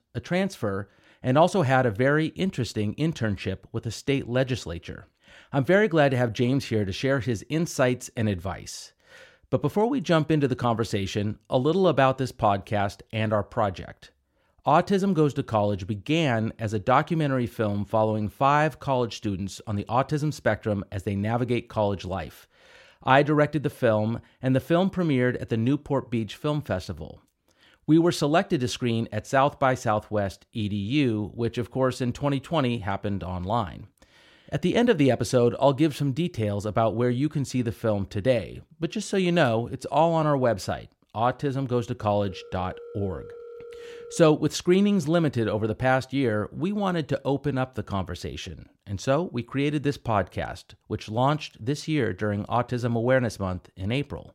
a transfer, and also had a very interesting internship with the state legislature i'm very glad to have james here to share his insights and advice but before we jump into the conversation a little about this podcast and our project autism goes to college began as a documentary film following five college students on the autism spectrum as they navigate college life i directed the film and the film premiered at the newport beach film festival we were selected to screen at south by southwest edu which of course in 2020 happened online at the end of the episode i'll give some details about where you can see the film today but just so you know it's all on our website autismgoestocollege.org so with screenings limited over the past year we wanted to open up the conversation and so we created this podcast which launched this year during autism awareness month in april